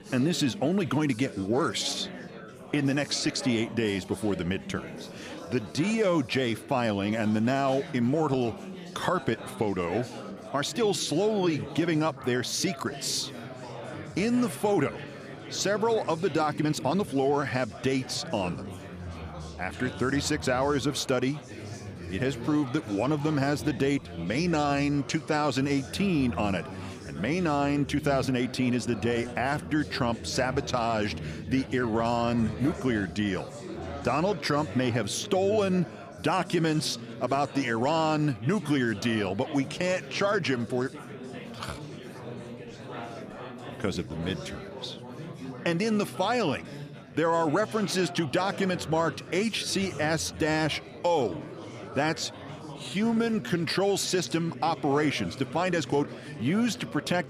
and this is only going to get worse in the next 68 days before the midterms. The DOJ filing and the now immortal. Carpet photo are still slowly giving up their secrets. In the photo, several of the documents on the floor have dates on them. After 36 hours of study, it has proved that one of them has the date May 9, 2018 on it. And May 9, 2018 is the day after Trump sabotaged the Iran nuclear deal. Donald Trump may have stolen documents about the Iran nuclear deal but we can't charge him for it because of the midterms. And in the filing there are references to documents marked HCS-O. That's human control system operations, defined as quote, used to protect